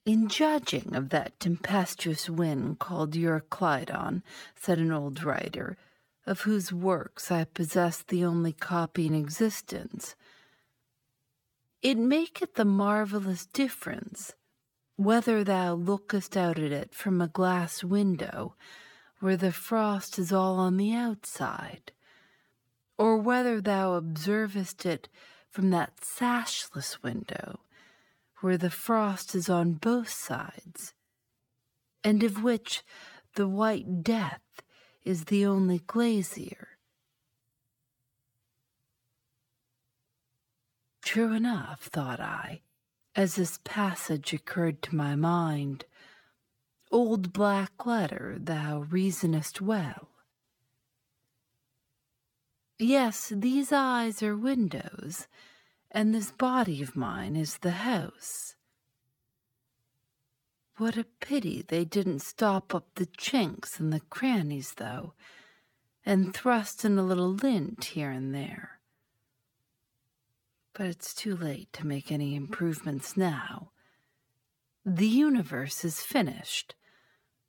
In judging of that tempestuous wind called Eurycleidon, said an old writer, of whose works I possess the only copy in existence, it make it the marvellous difference— whether thou lookest out at it from a glass window where the frost is all on the outside, or whether thou observest it from that sashless window where the frost is on both sides, and of which the white death is the only glazier. True enough, thought I, as this passage occurred to my mind. Old black letter, thou reasonest well. Yes, these eyes are windows, and this body of mine is the house. What a pity they didn't stop up the chinks and the crannies, though, and thrust in a little lint here and there. But it's too late to make any improvements now. The universe is finished;